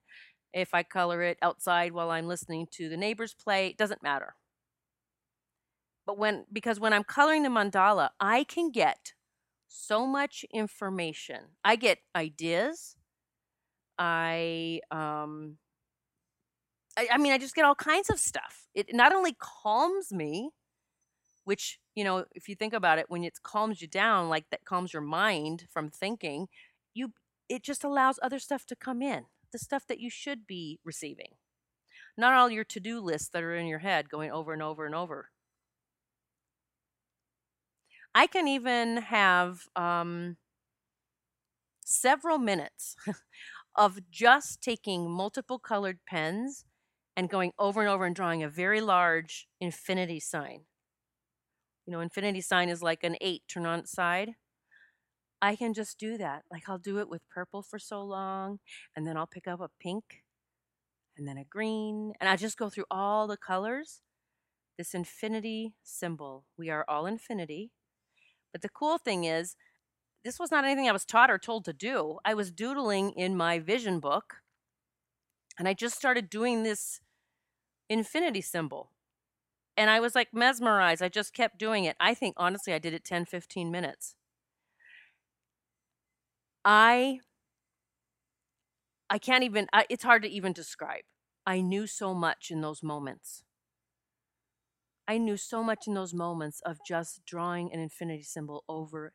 if i color it outside while i'm listening to the neighbors play, it doesn't matter. but when because when i'm coloring the mandala, i can get so much information. i get ideas. i um i, I mean i just get all kinds of stuff. it not only calms me, which, you know, if you think about it, when it calms you down like that calms your mind from thinking, it just allows other stuff to come in, the stuff that you should be receiving. Not all your to do lists that are in your head going over and over and over. I can even have um, several minutes of just taking multiple colored pens and going over and over and drawing a very large infinity sign. You know, infinity sign is like an eight turned on its side. I can just do that. Like, I'll do it with purple for so long, and then I'll pick up a pink, and then a green, and I just go through all the colors. This infinity symbol. We are all infinity. But the cool thing is, this was not anything I was taught or told to do. I was doodling in my vision book, and I just started doing this infinity symbol. And I was like mesmerized. I just kept doing it. I think, honestly, I did it 10, 15 minutes. I. I can't even. It's hard to even describe. I knew so much in those moments. I knew so much in those moments of just drawing an infinity symbol over